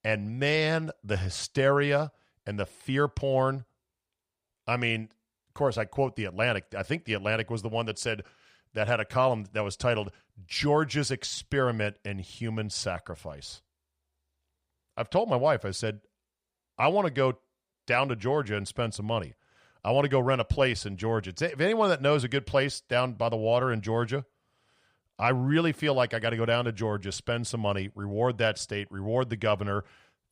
And man, the hysteria and the fear porn. I mean, of course, I quote the Atlantic. I think the Atlantic was the one that said, that had a column that was titled "Georgia's Experiment in Human Sacrifice." I've told my wife. I said, I want to go down to Georgia and spend some money. I want to go rent a place in Georgia. If anyone that knows a good place down by the water in Georgia, I really feel like I got to go down to Georgia, spend some money, reward that state, reward the governor